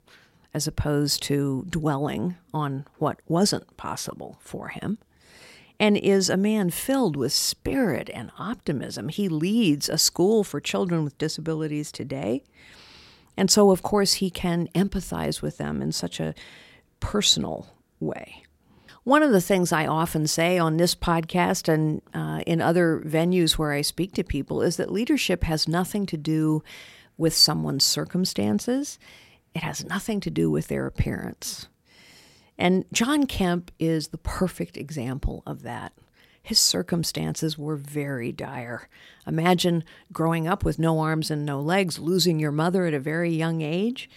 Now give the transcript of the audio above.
As opposed to dwelling on what wasn't possible for him, and is a man filled with spirit and optimism. He leads a school for children with disabilities today. And so, of course, he can empathize with them in such a personal way. One of the things I often say on this podcast and uh, in other venues where I speak to people is that leadership has nothing to do with someone's circumstances. It has nothing to do with their appearance. And John Kemp is the perfect example of that. His circumstances were very dire. Imagine growing up with no arms and no legs, losing your mother at a very young age.